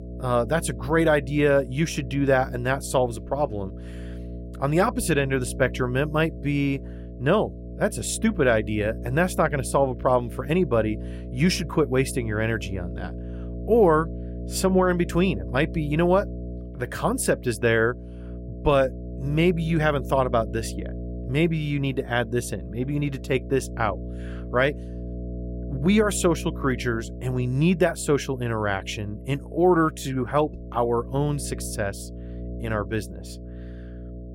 uh, that's a great idea. You should do that and that solves a problem. On the opposite end of the spectrum, it might be no. That's a stupid idea and that's not going to solve a problem for anybody. You should quit wasting your energy on that. Or somewhere in between. It might be, you know what? The concept is there, but maybe you haven't thought about this yet. Maybe you need to add this in. Maybe you need to take this out, right? We are social creatures and we need that social interaction in order to help our own success in our business.